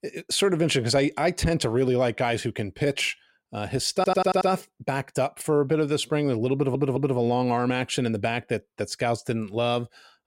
it's sort of interesting because I, I tend to really like guys who can pitch. Uh, his stuff backed up for a bit of the spring, a little bit of a long arm action in the back that, that scouts didn't love.